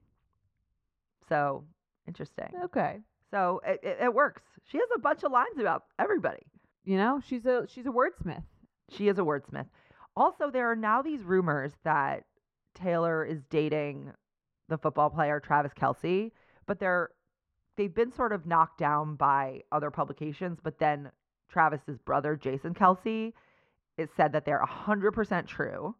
So interesting. Okay. So it, it, it works. She has a bunch of lines about everybody. You know, she's a she's a wordsmith. She is a wordsmith. Also, there are now these rumors that Taylor is dating the football player Travis Kelsey, but they're they've been sort of knocked down by other publications, but then Travis's brother, Jason Kelsey it said that they're 100% true